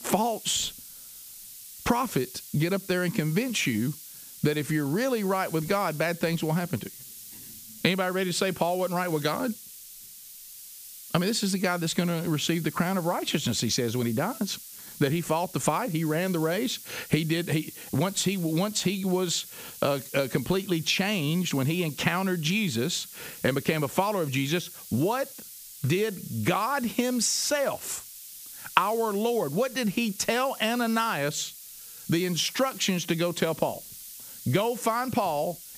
false prophet get up there and convince you that if you're really right with god bad things will happen to you anybody ready to say paul wasn't right with god i mean this is the guy that's going to receive the crown of righteousness he says when he dies that he fought the fight he ran the race he did he once he once he was uh, uh, completely changed when he encountered jesus and became a follower of Jesus. What did God Himself, our Lord, what did He tell Ananias the instructions to go tell Paul? Go find Paul